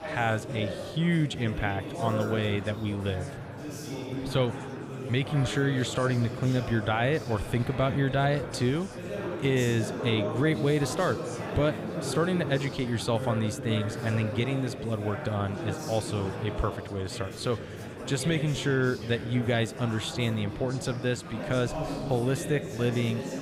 has a huge impact on the way that we live so Making sure you're starting to clean up your diet or think about your diet too is a great way to start. But starting to educate yourself on these things and then getting this blood work done is also a perfect way to start. So just making sure that you guys understand the importance of this because holistic living,